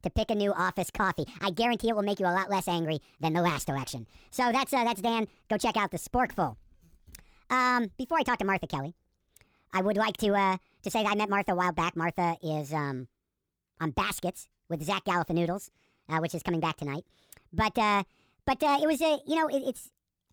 to pick a new office coffee. I guarantee it will make you a lot less angry than the last election. So that's, uh, that's Dan. Go check out The Sporkful. Um, before I talk to Martha Kelly, I would like to, uh, to say that I met Martha a while back. Martha is, um, on baskets with Zach and Noodles, uh, which is coming back tonight. But uh, but uh, it was uh, you know it, it's